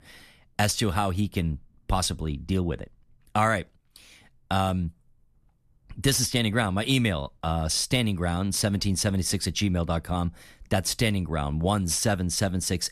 as to how he can possibly deal with it. All right. Um, this is Standing Ground. My email, uh, Standing Ground 1776 at gmail.com. That's Standing Ground 1776